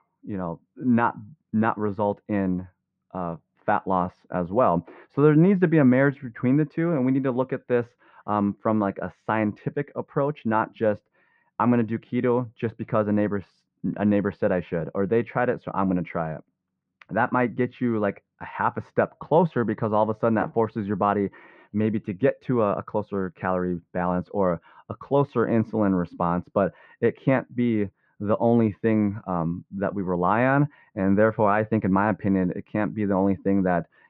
you know, not not result in uh, fat loss as well. So there needs to be a marriage between the two, and we need to look at this um, from like a scientific approach, not just I'm gonna do keto just because a neighbor a neighbor said I should, or they tried it, so I'm gonna try it. That might get you like a half a step closer because all of a sudden that forces your body maybe to get to a closer calorie balance or a closer insulin response. But it can't be the only thing um, that we rely on, and therefore I think, in my opinion, it can't be the only thing that